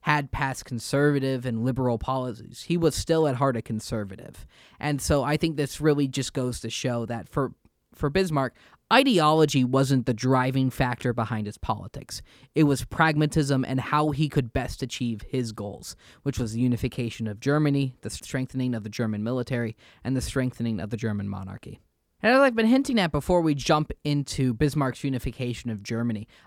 had passed conservative and liberal policies, he was still at heart a conservative. And so, I think this really just goes to show that for for Bismarck. Ideology wasn't the driving factor behind his politics. It was pragmatism and how he could best achieve his goals, which was the unification of Germany, the strengthening of the German military, and the strengthening of the German monarchy. And as I've been hinting at before we jump into Bismarck's unification of Germany,